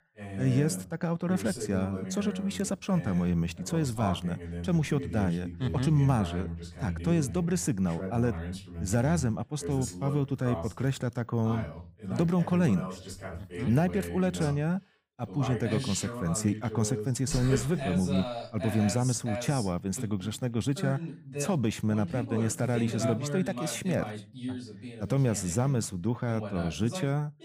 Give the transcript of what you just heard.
jest taka autorefleksja. Co rzeczywiście zaprząta moje myśli, co jest ważne, czemu się oddaję? Mhm. o czym marzę. Tak, to jest dobry sygnał, ale zarazem apostoł Paweł tutaj podkreśla taką dobrą kolejność. Mhm. Najpierw uleczenie. A później tego konsekwencje. A konsekwencje są niezwykłe, mówi, albowiem zamysł ciała, więc tego grzesznego życia, co byśmy naprawdę nie starali się mm-hmm. zrobić, to i tak jest śmierć. Tak. Natomiast zamysł ducha to życie